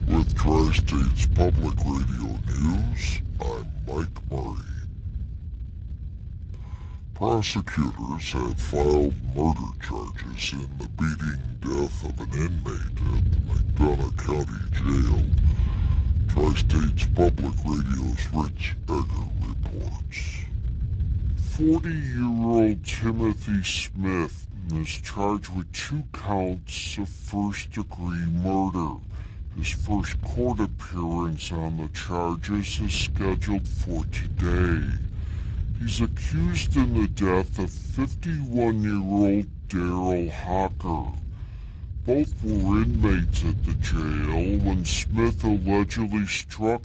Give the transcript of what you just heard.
With Tri-State's Public Radio News, I'm Mike Murray. Prosecutors have filed murder charges in the beating death of an inmate at the McDonough County Jail, Tri-State's Public Radio's Rich Egger reports. 40-year-old Timothy Smith is charged with two counts of first-degree murder. His first court appearance on the charges is scheduled for today. He's accused in the death of 51-year-old Daryl Hocker. Both were inmates at the jail when Smith allegedly